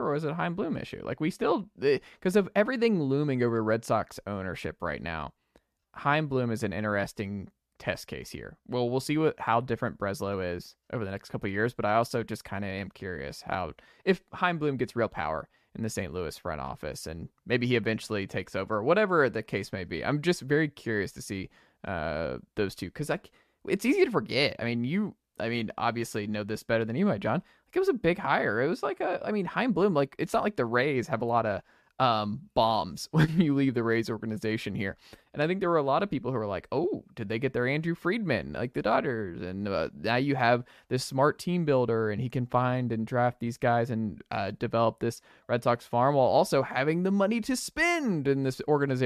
or was it Heim Bloom issue? Like we still because of everything looming over Red Sox ownership right now, Heim Bloom is an interesting. Test case here. Well, we'll see what how different Breslow is over the next couple of years. But I also just kind of am curious how if bloom gets real power in the St. Louis front office, and maybe he eventually takes over, whatever the case may be. I'm just very curious to see uh those two because like it's easy to forget. I mean, you, I mean, obviously know this better than you might, John. Like it was a big hire. It was like a, I mean, Heimblum Like it's not like the Rays have a lot of. Um, bombs when you leave the Rays organization here, and I think there were a lot of people who were like, "Oh, did they get their Andrew Friedman like the daughters? and uh, now you have this smart team builder, and he can find and draft these guys and uh, develop this Red Sox farm while also having the money to spend in this